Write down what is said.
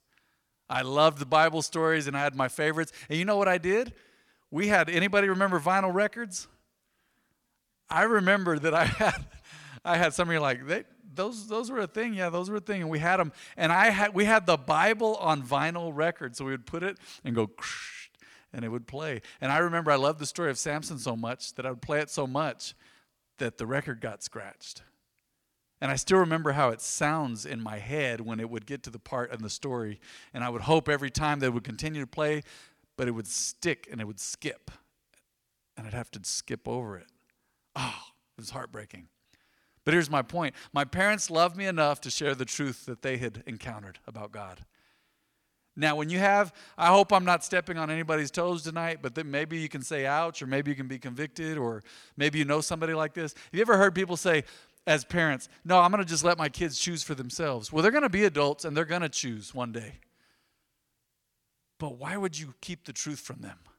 I loved the Bible stories and I had my favorites. And you know what I did? We had anybody remember vinyl records? I remember that I had I had somebody like they. Those, those were a thing, yeah, those were a thing, and we had them. And I ha- we had the Bible on vinyl record, so we would put it and go, and it would play. And I remember I loved the story of Samson so much that I would play it so much that the record got scratched. And I still remember how it sounds in my head when it would get to the part of the story, and I would hope every time that it would continue to play, but it would stick and it would skip. And I'd have to skip over it. Oh, it was heartbreaking. But here's my point. My parents loved me enough to share the truth that they had encountered about God. Now, when you have, I hope I'm not stepping on anybody's toes tonight, but then maybe you can say, ouch, or maybe you can be convicted, or maybe you know somebody like this. Have you ever heard people say, as parents, no, I'm going to just let my kids choose for themselves? Well, they're going to be adults and they're going to choose one day. But why would you keep the truth from them?